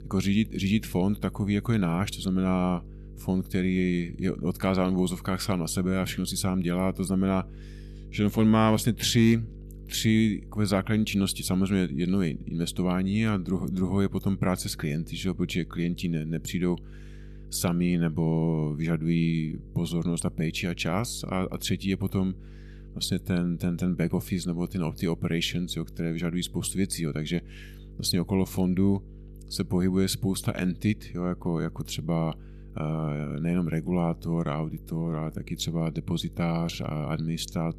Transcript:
jako řídit, řídit fond takový, jako je náš, to znamená fond, který je odkázán v vozovkách sám na sebe a všechno si sám dělá. To znamená, že ten fond má vlastně tři, tři základní činnosti. Samozřejmě jedno je investování a druhou druho je potom práce s klienty, že? protože klienti nepřijdou sami nebo vyžadují pozornost a péči a čas. A, a, třetí je potom vlastně ten, ten, ten back office nebo ten operations, které vyžadují spoustu věcí. Takže vlastně okolo fondu se pohybuje spousta entit, jako, jako třeba nejenom regulátor, auditor, ale taky třeba depozitář,